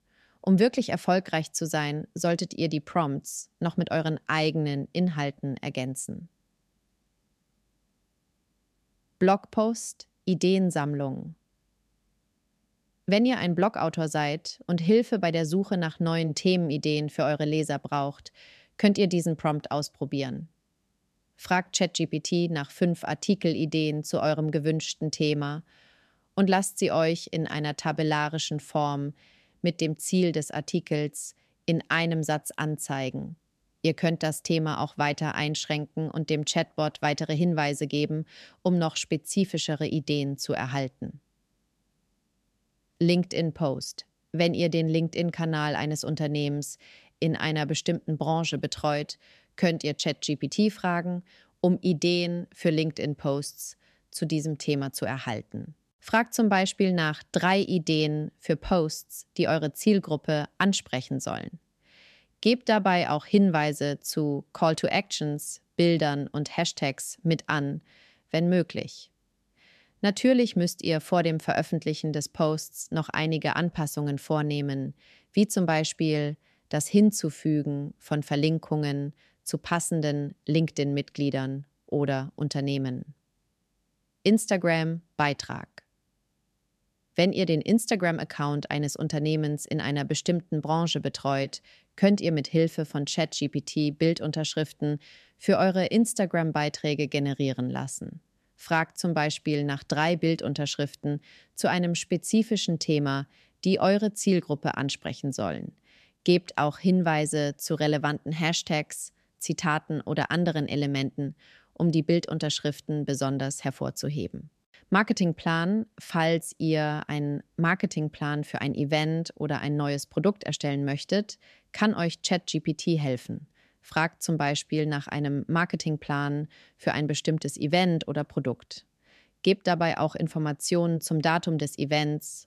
Um wirklich erfolgreich zu sein, solltet ihr die Prompts noch mit euren eigenen Inhalten ergänzen. Blogpost, Ideensammlung. Wenn ihr ein Blogautor seid und Hilfe bei der Suche nach neuen Themenideen für eure Leser braucht, könnt ihr diesen Prompt ausprobieren. Fragt ChatGPT nach fünf Artikelideen zu eurem gewünschten Thema und lasst sie euch in einer tabellarischen Form mit dem Ziel des Artikels in einem Satz anzeigen. Ihr könnt das Thema auch weiter einschränken und dem Chatbot weitere Hinweise geben, um noch spezifischere Ideen zu erhalten. LinkedIn-Post. Wenn ihr den LinkedIn-Kanal eines Unternehmens in einer bestimmten Branche betreut, könnt ihr ChatGPT fragen, um Ideen für LinkedIn-Posts zu diesem Thema zu erhalten. Fragt zum Beispiel nach drei Ideen für Posts, die eure Zielgruppe ansprechen sollen. Gebt dabei auch Hinweise zu Call-to-Actions, Bildern und Hashtags mit an, wenn möglich. Natürlich müsst ihr vor dem Veröffentlichen des Posts noch einige Anpassungen vornehmen, wie zum Beispiel das Hinzufügen von Verlinkungen zu passenden LinkedIn-Mitgliedern oder Unternehmen. Instagram-Beitrag Wenn ihr den Instagram-Account eines Unternehmens in einer bestimmten Branche betreut, könnt ihr mit Hilfe von ChatGPT Bildunterschriften für eure Instagram-Beiträge generieren lassen. Fragt zum Beispiel nach drei Bildunterschriften zu einem spezifischen Thema, die eure Zielgruppe ansprechen sollen. Gebt auch Hinweise zu relevanten Hashtags, Zitaten oder anderen Elementen, um die Bildunterschriften besonders hervorzuheben. Marketingplan. Falls ihr einen Marketingplan für ein Event oder ein neues Produkt erstellen möchtet, kann euch ChatGPT helfen. Fragt zum Beispiel nach einem Marketingplan für ein bestimmtes Event oder Produkt. Gebt dabei auch Informationen zum Datum des Events,